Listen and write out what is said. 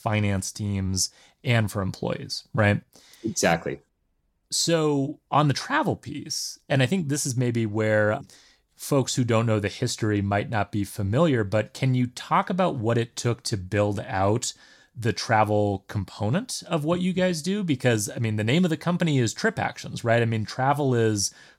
finance teams and for employees, right? Exactly. So, on the travel piece, and I think this is maybe where. Folks who don't know the history might not be familiar, but can you talk about what it took to build out the travel component of what you guys do because I mean the name of the company is Trip Actions, right? I mean travel is